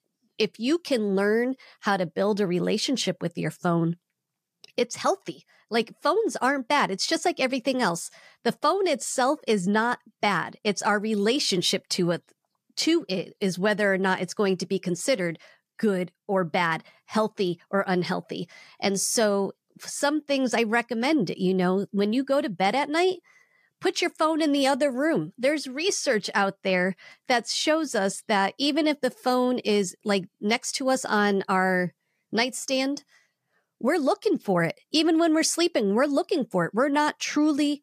if you can learn how to build a relationship with your phone, it's healthy, like phones aren't bad. it's just like everything else. The phone itself is not bad. It's our relationship to it to it is whether or not it's going to be considered good or bad, healthy or unhealthy. And so some things I recommend you know when you go to bed at night, put your phone in the other room. There's research out there that shows us that even if the phone is like next to us on our nightstand. We're looking for it. Even when we're sleeping, we're looking for it. We're not truly